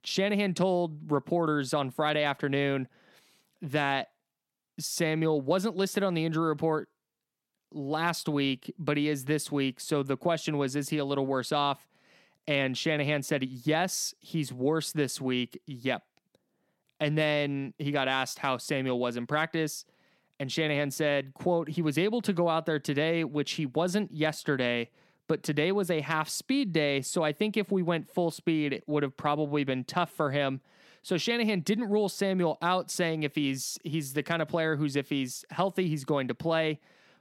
Shanahan told reporters on Friday afternoon that Samuel wasn't listed on the injury report last week, but he is this week. So the question was is he a little worse off? And Shanahan said, "Yes, he's worse this week. Yep." And then he got asked how Samuel was in practice, and Shanahan said, "Quote, he was able to go out there today which he wasn't yesterday, but today was a half-speed day. So I think if we went full speed it would have probably been tough for him." So Shanahan didn't rule Samuel out saying if he's he's the kind of player who's if he's healthy, he's going to play